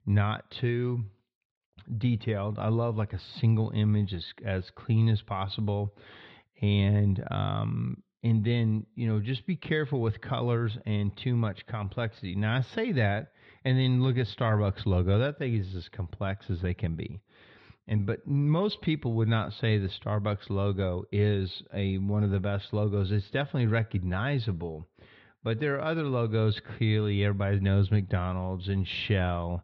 not too detailed. I love like a single image as as clean as possible and um and then you know just be careful with colors and too much complexity now i say that and then look at starbucks logo that thing is as complex as they can be and but most people would not say the starbucks logo is a one of the best logos it's definitely recognizable but there are other logos clearly. Everybody knows McDonald's and Shell